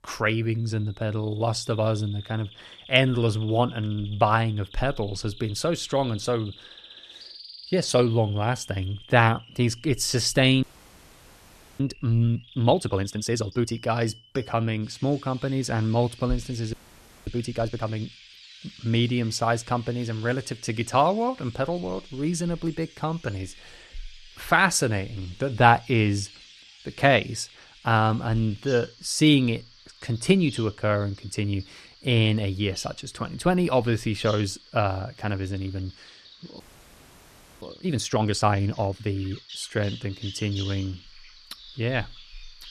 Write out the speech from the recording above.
cravings in the pedal lust of us and the kind of endless want and buying of pedals has been so strong and so yes yeah, so long lasting that these it's sustained multiple instances of boutique guys becoming small companies and multiple instances of boutique guys becoming medium-sized companies and relative to guitar world and pedal world reasonably big companies fascinating that that is the case um, and the seeing it Continue to occur and continue in a year such as 2020. Obviously, shows uh, kind of is an even even stronger sign of the strength and continuing. Yeah,